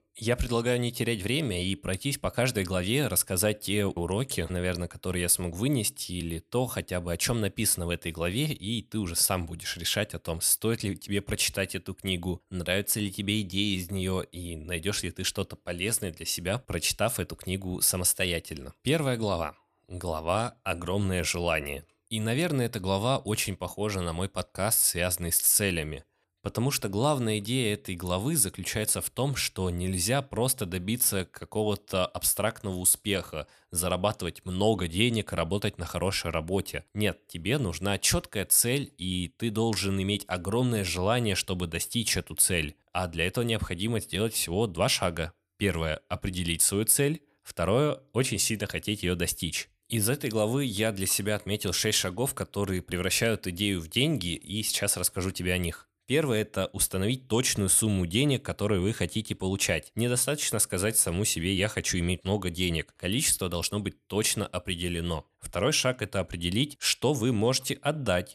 Я предлагаю не терять время и пройтись по каждой главе, рассказать те уроки, наверное, которые я смог вынести, или то, хотя бы о чем написано в этой главе, и ты уже сам будешь решать о том, стоит ли тебе прочитать эту книгу, нравятся ли тебе идеи из нее, и найдешь ли ты что-то полезное для себя, прочитав эту книгу самостоятельно. Первая глава. Глава «Огромное желание». И, наверное, эта глава очень похожа на мой подкаст, связанный с целями. Потому что главная идея этой главы заключается в том, что нельзя просто добиться какого-то абстрактного успеха, зарабатывать много денег, работать на хорошей работе. Нет, тебе нужна четкая цель, и ты должен иметь огромное желание, чтобы достичь эту цель. А для этого необходимо сделать всего два шага. Первое, определить свою цель. Второе, очень сильно хотеть ее достичь. Из этой главы я для себя отметил шесть шагов, которые превращают идею в деньги, и сейчас расскажу тебе о них. Первое – это установить точную сумму денег, которую вы хотите получать. Недостаточно сказать саму себе «я хочу иметь много денег». Количество должно быть точно определено. Второй шаг – это определить, что вы можете